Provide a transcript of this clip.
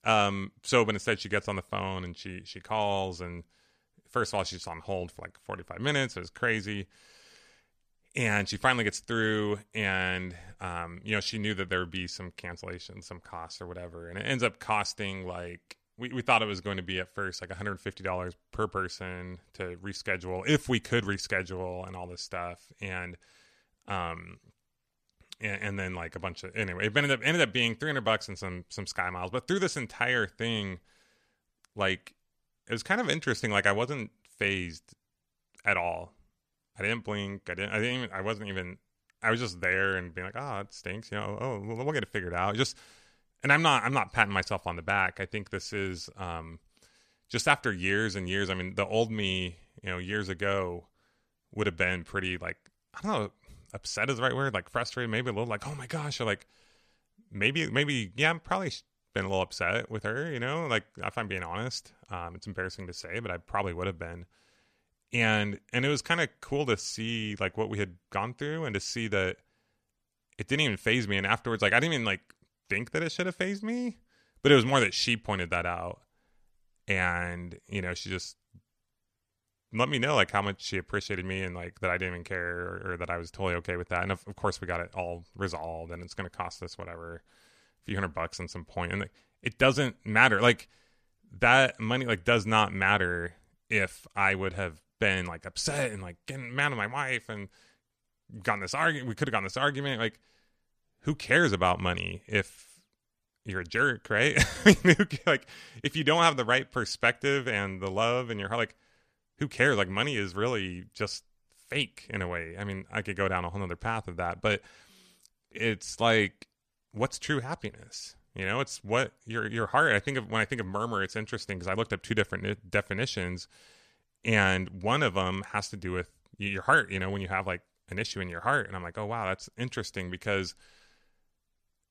Um so but instead she gets on the phone and she she calls and first of all, she's on hold for like forty five minutes it was crazy, and she finally gets through, and um you know she knew that there would be some cancellation, some costs or whatever, and it ends up costing like we we thought it was going to be at first like hundred and fifty dollars per person to reschedule if we could reschedule and all this stuff and um and, and then like a bunch of anyway it ended up ended up being three hundred bucks and some some sky miles but through this entire thing like it was kind of interesting like I wasn't phased at all I didn't blink i didn't i didn't even, i wasn't even i was just there and being like, "Ah, oh, it stinks you know oh we'll, we'll get it figured out just and i'm not I'm not patting myself on the back I think this is um just after years and years i mean the old me you know years ago would have been pretty like i don't know upset is the right word like frustrated maybe a little like oh my gosh or like maybe maybe yeah I'm probably been a little upset with her you know like if I'm being honest um it's embarrassing to say but I probably would have been and and it was kind of cool to see like what we had gone through and to see that it didn't even phase me and afterwards like I didn't even like think that it should have phased me but it was more that she pointed that out and you know she just let me know like how much she appreciated me and like that I didn't even care or, or that I was totally okay with that. And of, of course we got it all resolved and it's going to cost us whatever a few hundred bucks on some point. And like, it doesn't matter. Like that money like does not matter if I would have been like upset and like getting mad at my wife and gotten this argument. We could have gotten this argument. Like who cares about money if you're a jerk, right? like if you don't have the right perspective and the love and you're like, who cares? Like money is really just fake in a way. I mean, I could go down a whole other path of that, but it's like, what's true happiness? You know, it's what your your heart. I think of when I think of murmur. It's interesting because I looked up two different n- definitions, and one of them has to do with your heart. You know, when you have like an issue in your heart, and I'm like, oh wow, that's interesting because